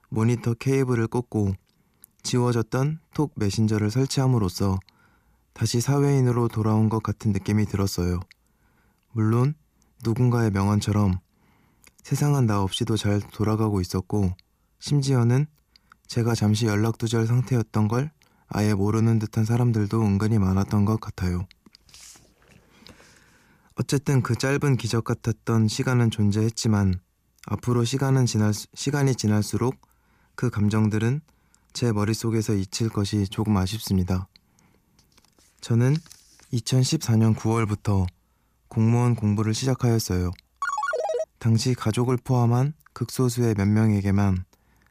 모니터 케이블을 꽂고 지워졌던 톡 메신저를 설치함으로써 다시 사회인으로 돌아온 것 같은 느낌이 들었어요. 물론 누군가의 명언처럼 세상은 나 없이도 잘 돌아가고 있었고 심지어는 제가 잠시 연락 두절 상태였던 걸 아예 모르는 듯한 사람들도 은근히 많았던 것 같아요. 어쨌든 그 짧은 기적 같았던 시간은 존재했지만 앞으로 시간은 지날, 시간이 지날수록 그 감정들은 제 머릿속에서 잊힐 것이 조금 아쉽습니다. 저는 2014년 9월부터 공무원 공부를 시작하였어요. 당시 가족을 포함한 극소수의 몇 명에게만